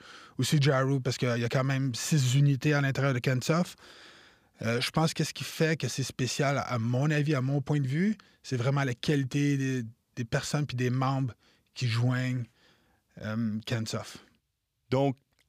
ou Jaro, parce qu'il euh, y a quand même six unités à l'intérieur de Kensof. Euh, je pense que ce qui fait que c'est spécial, à mon avis, à mon point de vue, c'est vraiment la qualité des, des personnes puis des membres qui joignent. Um, kind of. Donc,